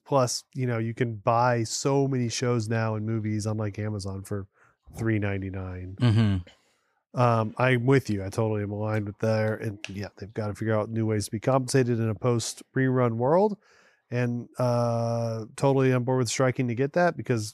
plus you know you can buy so many shows now and movies unlike amazon for 3.99 mm-hmm. um i'm with you i totally am aligned with there and yeah they've got to figure out new ways to be compensated in a post rerun world and uh totally on board with striking to get that because